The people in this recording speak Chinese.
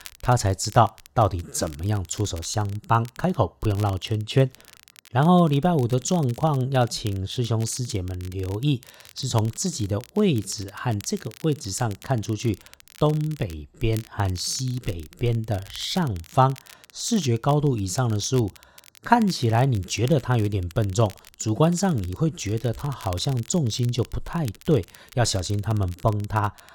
，他才知道到底怎么样出手相帮，开口不用绕圈圈。然后礼拜五的状况要请师兄师姐们留意，是从自己的位置和这个位置上看出去东北边和西北边的上方视觉高度以上的事物。看起来你觉得他有点笨重，主观上你会觉得他好像重心就不太对，要小心他们崩塌